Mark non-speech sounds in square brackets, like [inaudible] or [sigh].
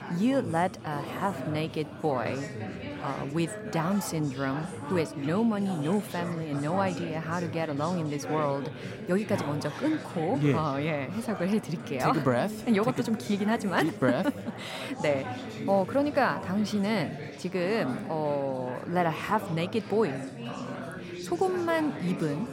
You let a half-naked boy uh, with Down syndrome, who has no money, no family, and no idea how to get along in this world, 여기까지 먼저 끊고 yeah. 어, 예, 해석을 해드릴게요. Take a breath. 이것도 Take 좀 a 길긴 하지만. Deep breath. [laughs] 네. 어 그러니까 당신은 지금 어 let a half naked boy 어, 소금만 입은